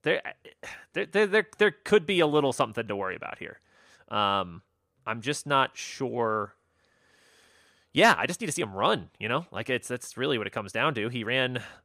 there, there there could be a little something to worry about here. Um, I'm just not sure. Yeah, I just need to see him run, you know? Like it's that's really what it comes down to. He ran